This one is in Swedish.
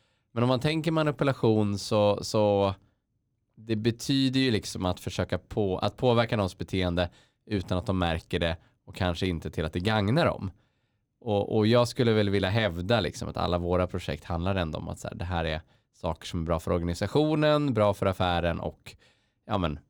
Men om man tänker manipulation så, så det betyder ju liksom att försöka på, att påverka någons beteende utan att de märker det och kanske inte till att det gagnar dem. Och, och jag skulle väl vilja hävda liksom att alla våra projekt handlar ändå om att så där, det här är saker som är bra för organisationen, bra för affären och Ja, men,